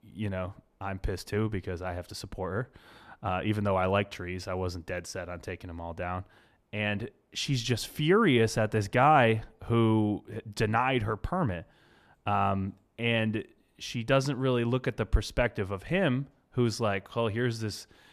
you know i'm pissed too because i have to support her uh, even though i like trees i wasn't dead set on taking them all down and she's just furious at this guy who denied her permit um, and she doesn't really look at the perspective of him who's like well oh, here's this